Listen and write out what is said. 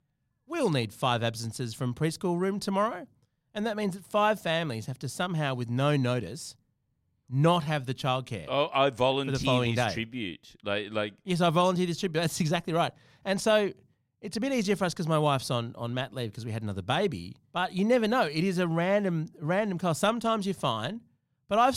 We'll need five absences from preschool room tomorrow. And that means that five families have to somehow with no notice. Not have the childcare. Oh, I volunteer for the following this day. tribute, like, like. Yes, I volunteer this tribute. That's exactly right. And so, it's a bit easier for us because my wife's on on mat leave because we had another baby. But you never know. It is a random random cause. Sometimes you're fine, but